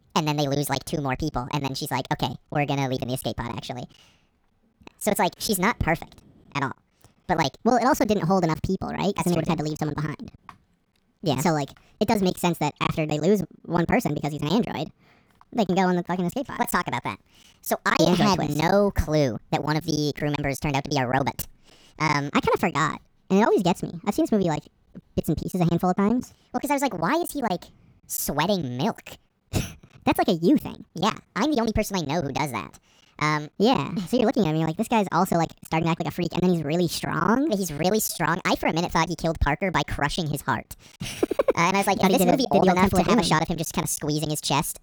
and then they lose like two more people. and then she's like, okay, we're gonna leave in the escape pod, actually. so it's like, she's not perfect at all. But like, well, it also didn't hold enough people, right? Because then they would have had to leave someone behind. Yeah. So like, it does make sense that after they lose one person because he's an android, they can go on the fucking escape pod. Let's talk about that. So I had no clue that one of the crew members turned out to be a robot. Um, I kind of forgot, and it always gets me. I've seen this movie like bits and pieces a handful of times well because i was like why is he like sweating milk that's like a you thing yeah i'm the only person i know who does that um, yeah so you're looking at him and you're like this guy's also like starting to act like a freak and then he's really strong he's really strong i for a minute thought he killed parker by crushing his heart Uh, And I was like, "Is this movie old old enough to have a shot of him just kind of squeezing his chest